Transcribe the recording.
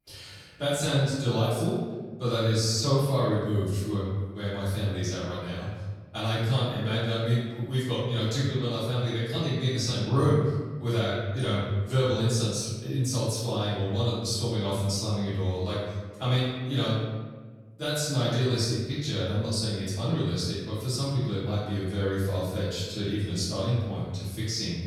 That sounds delightful, but that is so far removed from where my family is at right now, and I can't imagine. I mean, we've got you know two people in our family that can't even be in the same room. Without you know verbal insults, insults flying, or one of them storming off and slamming a door. Like, I mean, you know, that's an idealistic picture, and I'm not saying it's unrealistic, but for some people, it might be a very far fetched to even a starting point to fixing